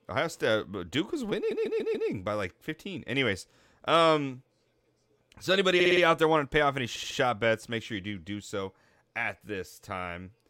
i State. duke was winning by like 15 anyways um, so anybody out there wanting to pay off any shot bets make sure you do do so at this time